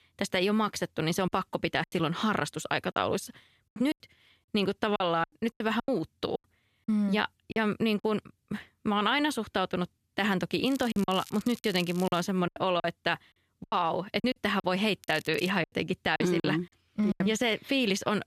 tästä ei ole maksettu, niin se on pakko pitää silloin harrastusaikatauluissa. Mutta nyt niin kuin tavallaan, nyt se vähän muuttuu. Mm. Ja, ja niin kuin mä oon aina suhtautunut tähän toki intohimolla, mutta nyt jotenkin mulla on semmonen olo, että vau, wow, että nyt tähän voi heittäytyä ihan jotenkin täysillä. Mm. Mm. Ja, ja se fiilis on